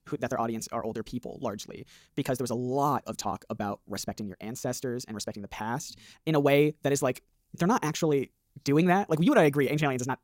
who, that their audience are older people largely because there was a lot of talk about respecting your ancestors and respecting the past in a way that is like they're not actually doing that. Like, you and I agree, Ancient Aliens is not